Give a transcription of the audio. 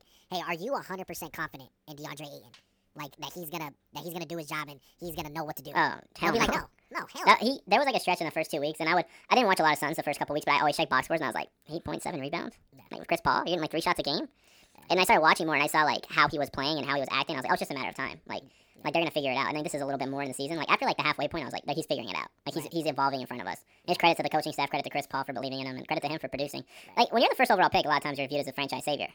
hey are you 100% confident in deandre ayton like that he's gonna that he's gonna do his job and he's gonna know what to do oh he'll, he'll be no. like no no hell that, no he there was like a stretch in the first two weeks and i would i didn't watch a lot of suns the first couple weeks but i always check box scores and i was like 8.7 rebounds yeah. like with chris paul you're getting like three shots a game and I started watching more, and I saw like how he was playing and how he was acting. I was like, "Oh, it's just a matter of time. Like, yeah. like they're gonna figure it out." And then this is a little bit more in the season. Like after like the halfway point, I was like, "He's figuring it out. Like he's right. he's evolving in front of us." Yeah. And it's credit to the coaching staff, credit to Chris Paul for believing in him, and credit to him for producing. Right. Like when you're the first overall pick, a lot of times you're viewed as a franchise savior.